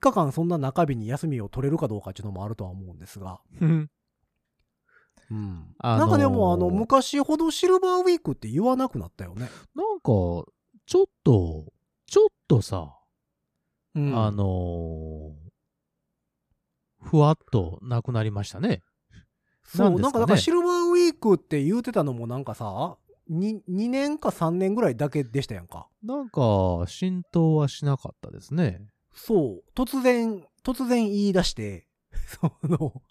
間そんな中日に休みを取れるかどうかっていうのもあるとは思うんですが、うんあのー、なんかでもあの昔ほどシルバーウィークって言わなくなったよねなんかちょっとちょっとさ、うん、あのーふわっとなくななくりましたねんかシルバーウィークって言うてたのもなんかさ 2, 2年か3年ぐらいだけでしたやんかなんか浸透はしなかったですねそう突然突然言い出してその